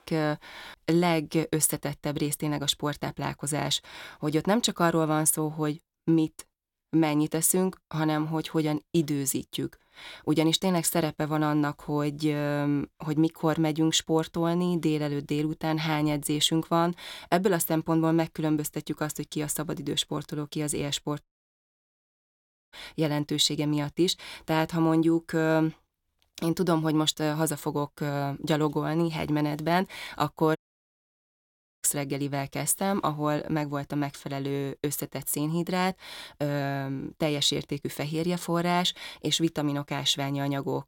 legösszetettebb rész tényleg a sportáplálkozás, hogy ott nem csak arról van szó, hogy mit, mennyit eszünk, hanem hogy hogyan időzítjük. Ugyanis tényleg szerepe van annak, hogy, hogy mikor megyünk sportolni, délelőtt, délután, hány edzésünk van. Ebből a szempontból megkülönböztetjük azt, hogy ki a szabadidős sportoló, ki az élsportoló, jelentősége miatt is. Tehát, ha mondjuk én tudom, hogy most haza fogok gyalogolni hegymenetben, akkor komplex reggelivel kezdtem, ahol meg volt a megfelelő összetett szénhidrát, teljes értékű fehérjeforrás, és vitaminok ásványi